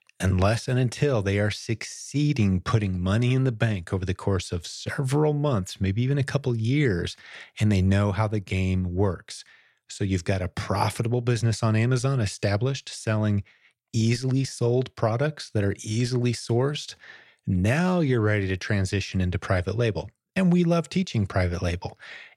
Unless and until they are succeeding putting money in the bank over the course of several months, maybe even a couple years, and they know how the game works. So you've got a profitable business on Amazon established selling easily sold products that are easily sourced. Now you're ready to transition into private label. And we love teaching private label.